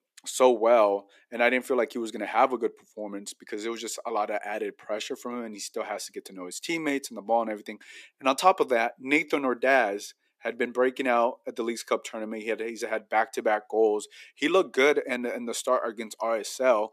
So well, and I didn't feel like he was going to have a good performance because it was just a lot of added pressure from him. And he still has to get to know his teammates and the ball and everything. And on top of that, Nathan Ordaz had been breaking out at the League Cup tournament. He had he's had back to back goals. He looked good and in, in the start against RSL.